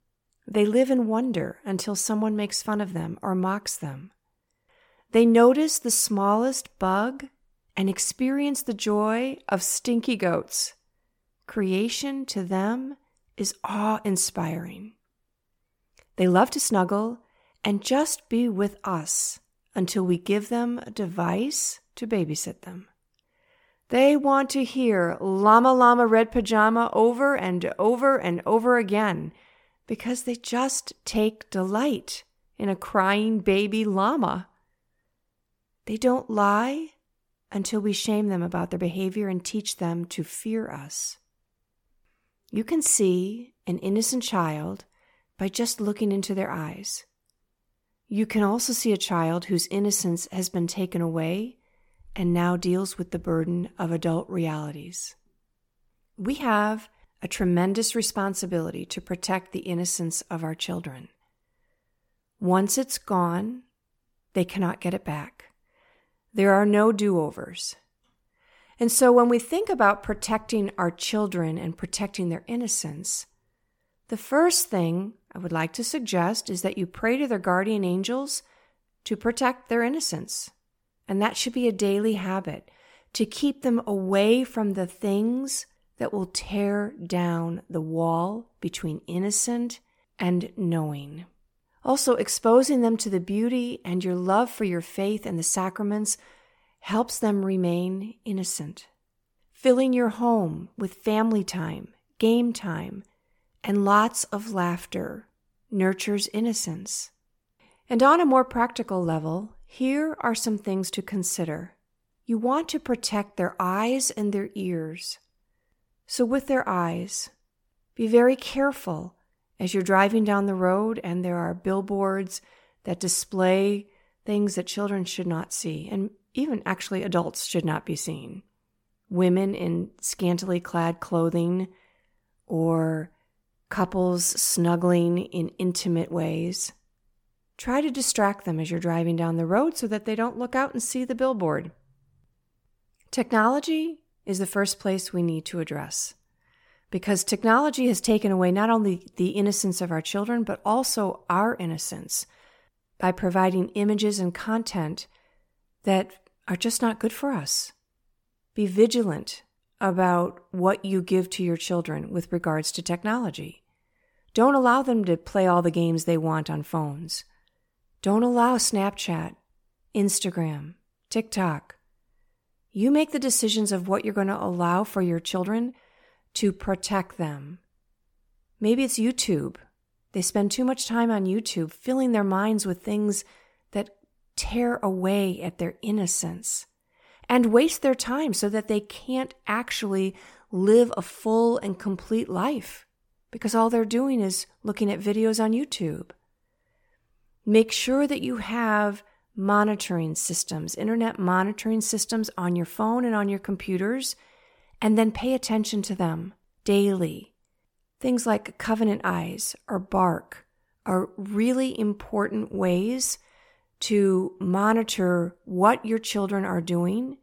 They live in wonder until someone makes fun of them or mocks them. They notice the smallest bug and experience the joy of stinky goats. Creation to them is awe inspiring. They love to snuggle and just be with us until we give them a device to babysit them. They want to hear Llama Llama Red Pajama over and over and over again because they just take delight in a crying baby llama. They don't lie until we shame them about their behavior and teach them to fear us. You can see an innocent child by just looking into their eyes. You can also see a child whose innocence has been taken away. And now deals with the burden of adult realities. We have a tremendous responsibility to protect the innocence of our children. Once it's gone, they cannot get it back. There are no do overs. And so, when we think about protecting our children and protecting their innocence, the first thing I would like to suggest is that you pray to their guardian angels to protect their innocence. And that should be a daily habit to keep them away from the things that will tear down the wall between innocent and knowing. Also, exposing them to the beauty and your love for your faith and the sacraments helps them remain innocent. Filling your home with family time, game time, and lots of laughter nurtures innocence. And on a more practical level, here are some things to consider you want to protect their eyes and their ears so with their eyes be very careful as you're driving down the road and there are billboards that display things that children should not see and even actually adults should not be seen women in scantily clad clothing or couples snuggling in intimate ways Try to distract them as you're driving down the road so that they don't look out and see the billboard. Technology is the first place we need to address because technology has taken away not only the innocence of our children, but also our innocence by providing images and content that are just not good for us. Be vigilant about what you give to your children with regards to technology. Don't allow them to play all the games they want on phones. Don't allow Snapchat, Instagram, TikTok. You make the decisions of what you're going to allow for your children to protect them. Maybe it's YouTube. They spend too much time on YouTube, filling their minds with things that tear away at their innocence and waste their time so that they can't actually live a full and complete life because all they're doing is looking at videos on YouTube. Make sure that you have monitoring systems, internet monitoring systems on your phone and on your computers, and then pay attention to them daily. Things like Covenant Eyes or Bark are really important ways to monitor what your children are doing,